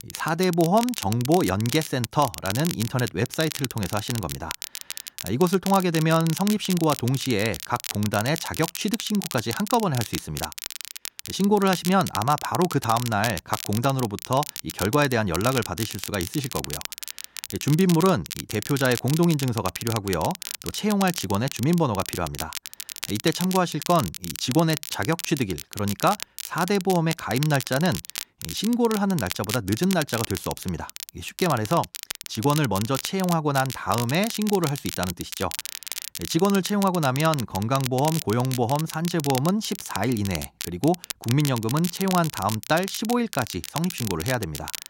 4대보험 정보연계센터라는 인터넷 웹사이트를 통해서 하시는 겁니다. 이곳을 통하게 되면 성립신고와 동시에 각 공단의 자격 취득신고까지 한꺼번에 할수 있습니다. 신고를 하시면 아마 바로 그 다음날 각 공단으로부터 이 결과에 대한 연락을 받으실 수가 있으실 거고요. 준비물은 대표자의 공동인증서가 필요하고요 또 채용할 직원의 주민번호가 필요합니다 이때 참고하실 건 직원의 자격취득일 그러니까 4대 보험의 가입 날짜는 신고를 하는 날짜보다 늦은 날짜가 될수 없습니다 쉽게 말해서 직원을 먼저 채용하고 난 다음에 신고를 할수 있다는 뜻이죠 직원을 채용하고 나면 건강보험, 고용보험, 산재보험은 14일 이내 그리고 국민연금은 채용한 다음 달 15일까지 성립신고를 해야 됩니다